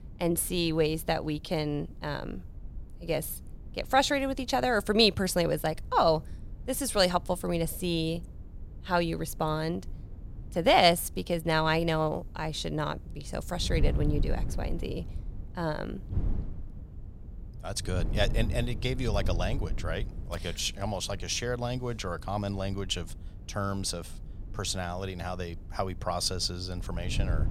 and see ways that we can um, i guess get frustrated with each other or for me personally it was like oh this is really helpful for me to see how you respond to this because now i know i should not be so frustrated when you do x y and z um, that's good yeah and and it gave you like a language right like it's almost like a shared language or a common language of terms of personality and how they how he processes information or